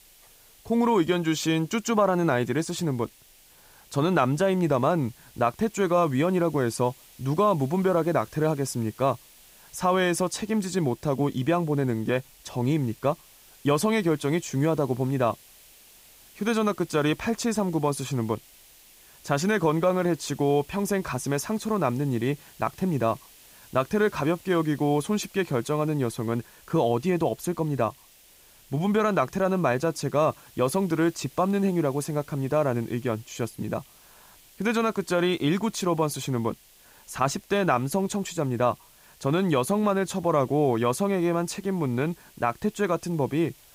콩으로 의견 주신 쭈쭈바라는 아이들을 쓰시는 분. 저는 남자입니다만, 낙태죄가 위헌이라고 해서 누가 무분별하게 낙태를 하겠습니까? 사회에서 책임지지 못하고 입양 보내는 게 정의입니까? 여성의 결정이 중요하다고 봅니다. 휴대전화 끝자리 8739번 쓰시는 분. 자신의 건강을 해치고 평생 가슴에 상처로 남는 일이 낙태입니다. 낙태를 가볍게 여기고 손쉽게 결정하는 여성은 그 어디에도 없을 겁니다. 무분별한 낙태라는 말 자체가 여성들을 짓밟는 행위라고 생각합니다라는 의견 주셨습니다. 휴대전화 끝자리 1975번 쓰시는 분, 40대 남성 청취자입니다. 저는 여성만을 처벌하고 여성에게만 책임 묻는 낙태죄 같은 법이